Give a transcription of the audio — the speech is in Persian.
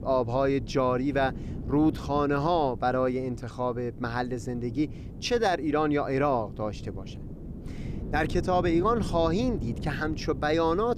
آبهای جاری و رودخانه ها برای انتخاب محل زندگی چه در ایران یا ایران داشته باشد. در کتاب ایران خواهیم دید که همچو